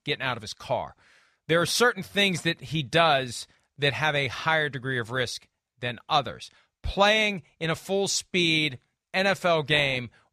getting out of his car. There are certain things that he does that have a higher degree of risk than others. Playing in a full speed NFL game